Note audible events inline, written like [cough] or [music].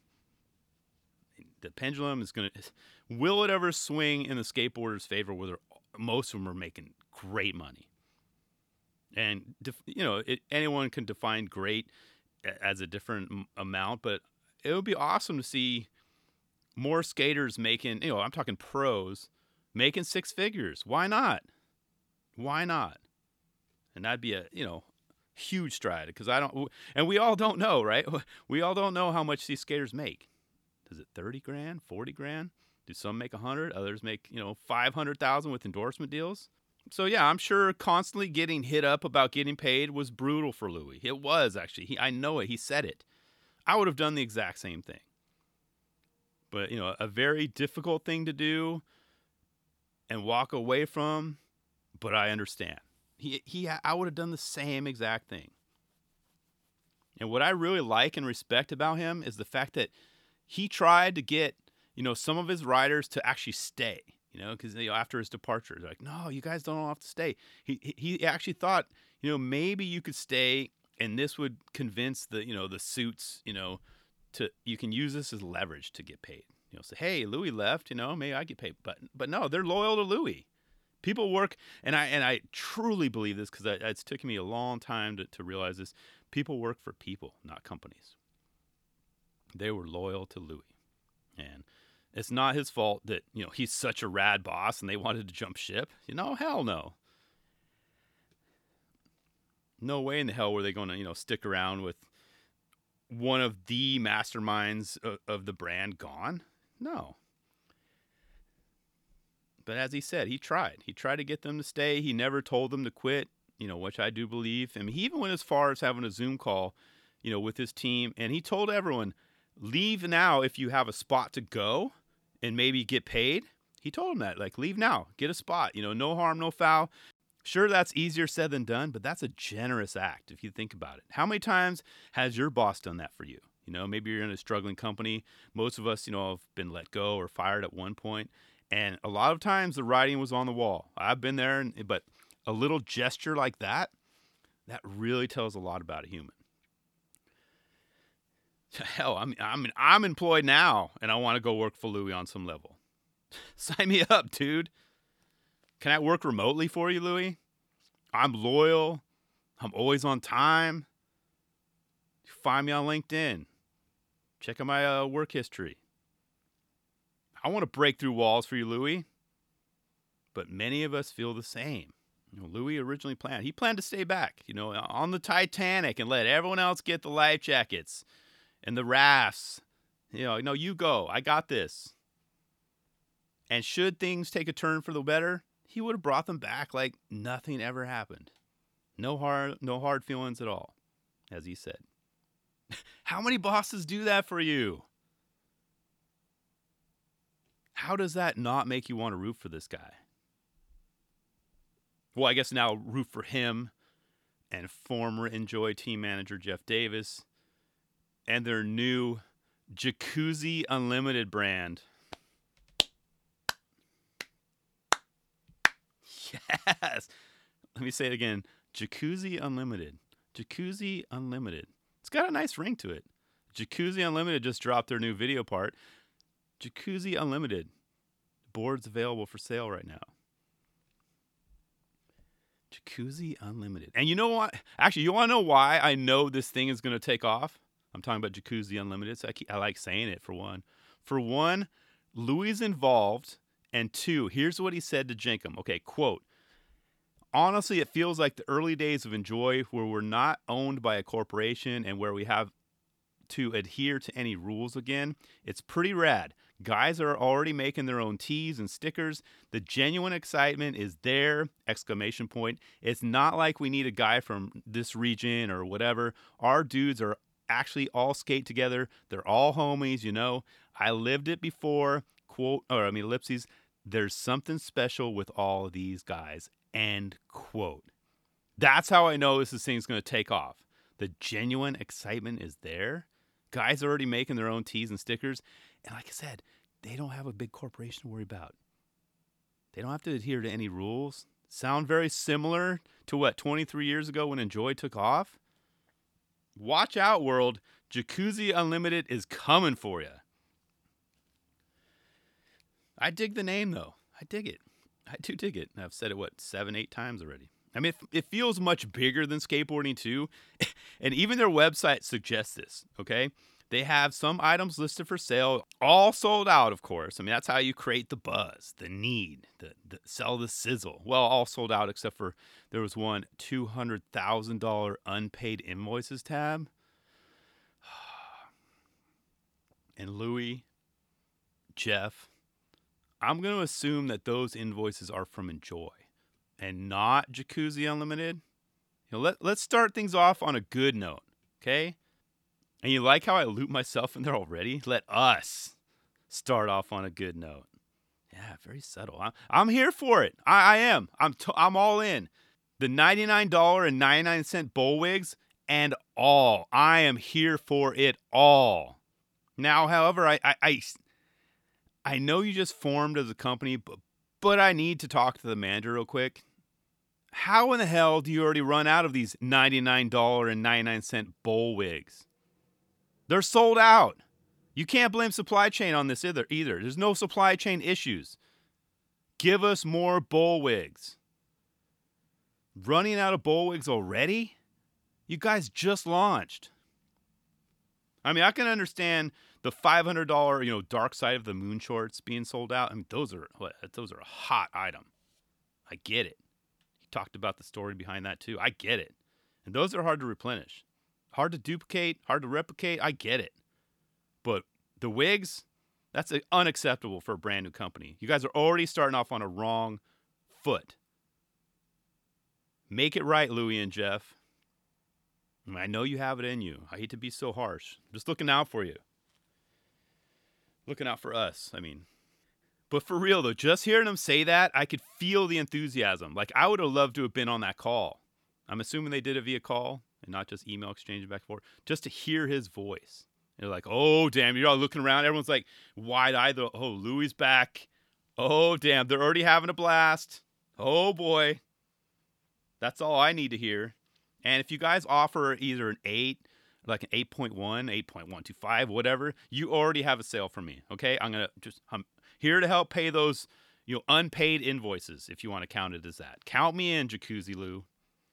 the pendulum is going to will it ever swing in the skateboarders favor where most of them are making great money and def, you know it, anyone can define great as a different amount but it would be awesome to see more skaters making you know i'm talking pros making six figures why not why not and that'd be a you know huge stride because i don't and we all don't know right we all don't know how much these skaters make is it 30 grand, 40 grand? Do some make 100, others make, you know, 500,000 with endorsement deals. So yeah, I'm sure constantly getting hit up about getting paid was brutal for Louie. It was actually. He I know it, he said it. I would have done the exact same thing. But, you know, a very difficult thing to do and walk away from, but I understand. He he I would have done the same exact thing. And what I really like and respect about him is the fact that he tried to get, you know, some of his riders to actually stay, you know, because you know, after his departure, they're like, no, you guys don't all have to stay. He, he actually thought, you know, maybe you could stay and this would convince the, you know, the suits, you know, to you can use this as leverage to get paid. You know, say, hey, Louis left, you know, maybe I get paid. But but no, they're loyal to Louis. People work. And I and I truly believe this because it's taken me a long time to, to realize this. People work for people, not companies they were loyal to louie and it's not his fault that you know he's such a rad boss and they wanted to jump ship you know hell no no way in the hell were they going to you know stick around with one of the masterminds of, of the brand gone no but as he said he tried he tried to get them to stay he never told them to quit you know which i do believe and he even went as far as having a zoom call you know with his team and he told everyone leave now if you have a spot to go and maybe get paid he told him that like leave now get a spot you know no harm no foul sure that's easier said than done but that's a generous act if you think about it how many times has your boss done that for you you know maybe you're in a struggling company most of us you know have been let go or fired at one point and a lot of times the writing was on the wall i've been there but a little gesture like that that really tells a lot about a human Hell, I'm. Mean, I mean, I'm employed now, and I want to go work for Louis on some level. [laughs] Sign me up, dude. Can I work remotely for you, Louie? I'm loyal. I'm always on time. You can find me on LinkedIn. Check out my uh, work history. I want to break through walls for you, Louis. But many of us feel the same. You know, Louis originally planned. He planned to stay back. You know, on the Titanic, and let everyone else get the life jackets. And the rafts. You know, no, you go. I got this. And should things take a turn for the better, he would have brought them back like nothing ever happened. No hard no hard feelings at all. As he said. [laughs] How many bosses do that for you? How does that not make you want to root for this guy? Well, I guess now root for him and former Enjoy team manager Jeff Davis. And their new Jacuzzi Unlimited brand. Yes. Let me say it again Jacuzzi Unlimited. Jacuzzi Unlimited. It's got a nice ring to it. Jacuzzi Unlimited just dropped their new video part. Jacuzzi Unlimited. Boards available for sale right now. Jacuzzi Unlimited. And you know what? Actually, you wanna know why I know this thing is gonna take off? I'm talking about Jacuzzi Unlimited, so I, keep, I like saying it for one. For one, Louis involved, and two, here's what he said to Jinkum. Okay, quote: Honestly, it feels like the early days of Enjoy, where we're not owned by a corporation and where we have to adhere to any rules again. It's pretty rad. Guys are already making their own tees and stickers. The genuine excitement is there. Exclamation point! It's not like we need a guy from this region or whatever. Our dudes are. Actually all skate together. They're all homies, you know. I lived it before, quote, or I mean ellipses. There's something special with all of these guys. End quote. That's how I know this is this thing's gonna take off. The genuine excitement is there. Guys are already making their own teas and stickers, and like I said, they don't have a big corporation to worry about. They don't have to adhere to any rules. Sound very similar to what 23 years ago when Enjoy took off? Watch out, world. Jacuzzi Unlimited is coming for you. I dig the name, though. I dig it. I do dig it. I've said it, what, seven, eight times already. I mean, it feels much bigger than skateboarding, too. [laughs] and even their website suggests this, okay? they have some items listed for sale all sold out of course i mean that's how you create the buzz the need the, the sell the sizzle well all sold out except for there was one $200000 unpaid invoices tab and louie jeff i'm gonna assume that those invoices are from enjoy and not jacuzzi unlimited you know let, let's start things off on a good note okay and you like how i loot myself in there already let us start off on a good note yeah very subtle i'm here for it i am i'm all in the $99.99 bowl wigs and all i am here for it all now however i, I, I, I know you just formed as a company but i need to talk to the manager real quick how in the hell do you already run out of these $99.99 bowl wigs they're sold out. You can't blame supply chain on this either. There's no supply chain issues. Give us more bowl wigs. Running out of bowl wigs already? You guys just launched. I mean, I can understand the $500, you know, dark side of the moon shorts being sold out. I mean, those are what those are a hot item. I get it. He talked about the story behind that too. I get it. And those are hard to replenish. Hard to duplicate, hard to replicate. I get it. But the wigs, that's unacceptable for a brand new company. You guys are already starting off on a wrong foot. Make it right, Louie and Jeff. I, mean, I know you have it in you. I hate to be so harsh. I'm just looking out for you. Looking out for us, I mean. But for real though, just hearing them say that, I could feel the enthusiasm. Like I would have loved to have been on that call. I'm assuming they did it via call. And not just email exchange back and forth, just to hear his voice. And they're like, "Oh, damn!" You're all looking around. Everyone's like, wide-eyed. Though. Oh, Louie's back! Oh, damn! They're already having a blast. Oh boy. That's all I need to hear. And if you guys offer either an eight, like an 8.1, 8.125, whatever, you already have a sale for me. Okay, I'm gonna just I'm here to help pay those you know, unpaid invoices. If you want to count it as that, count me in, Jacuzzi Lou